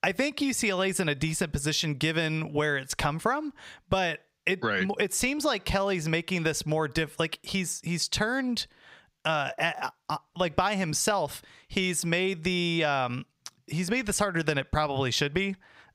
I think UCLA's in a decent position given where it's come from, but it right. it seems like Kelly's making this more diff. Like he's he's turned, uh, at, uh, like by himself, he's made the um, he's made this harder than it probably should be,